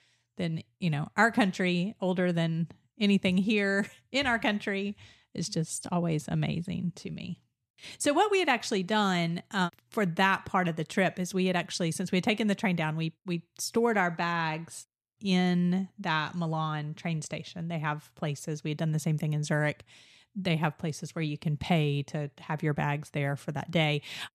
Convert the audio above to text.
then, you know, our country, older than anything here in our country, is just always amazing to me. So, what we had actually done um, for that part of the trip is we had actually, since we had taken the train down, we, we stored our bags in that Milan train station. They have places, we had done the same thing in Zurich. They have places where you can pay to have your bags there for that day.